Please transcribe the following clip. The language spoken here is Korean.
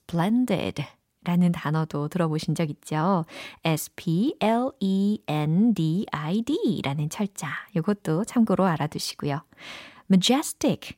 라는 단어도 들어보신 적 있죠. s-p-l-e-n-d-i-d 라는 철자. 이것도 참고로 알아두시고요. majestic,